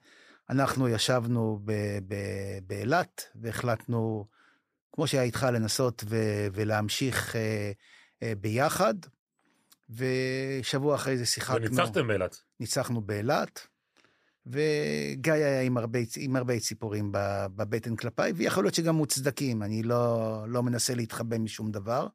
אנחנו ישבנו באילת ב- והחלטנו, כמו שהיה איתך, לנסות ו- ולהמשיך ביחד. ושבוע אחרי זה שיחקנו, וניצחתם באילת. ניצחנו באילת, וגיא היה עם הרבה, עם הרבה ציפורים בבטן כלפיי, ויכול להיות שגם מוצדקים, אני לא, לא מנסה להתחבן משום דבר,